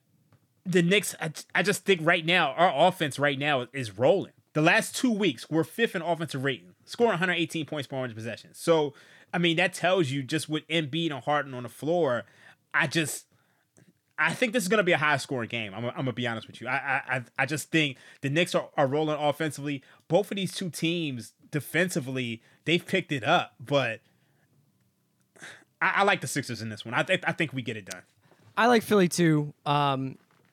the Knicks, I, I just think right now, our offense right now is rolling. The last two weeks, were fifth in offensive rating, scoring 118 points per hundred possessions. So, I mean, that tells you just with Embiid and Harden on the floor, I just, I think this is gonna be a high score game. I'm gonna I'm be honest with you. I, I, I just think the Knicks are, are rolling offensively. Both of these two teams defensively, they've picked it up. But I, I like the Sixers in this one. I think I think we get it done. I like Philly too. Um,